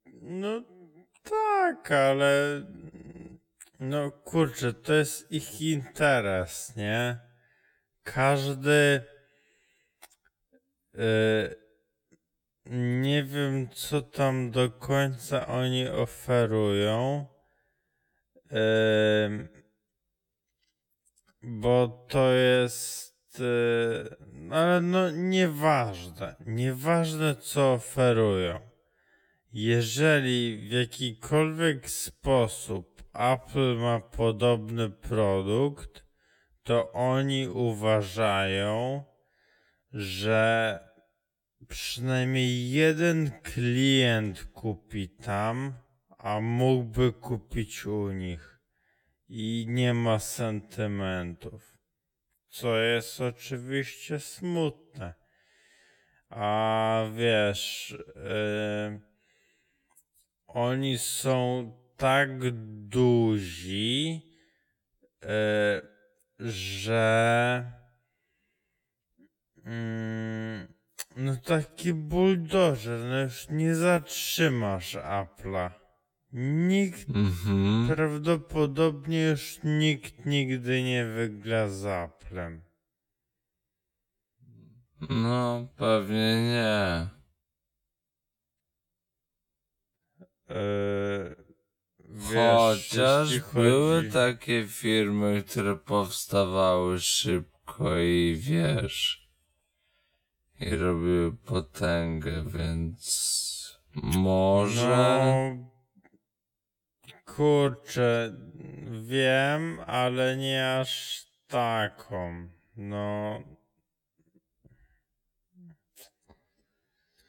No tak, ale... No kurczę, to jest ich interes, nie? Każdy... Yy, nie wiem, co tam do końca oni oferują, yy, bo to jest... No yy, ale no, nieważne. Nieważne, co oferują. Jeżeli w jakikolwiek sposób Apple ma podobny produkt, to oni uważają, że przynajmniej jeden klient kupi tam, a mógłby kupić u nich. I nie ma sentymentów. Co jest oczywiście smutne. A wiesz... Yy, oni są tak duzi, y, że, y, no taki buldoże, no już nie zatrzymasz Apple'a. Nikt, mm-hmm. prawdopodobnie już nikt nigdy nie wygra z Applem. No, pewnie nie. Y, wiesz, Chociaż chodzi... były takie firmy, które powstawały szybko i wiesz, i robiły potęgę, więc może... No, kurczę, wiem, ale nie aż taką, no.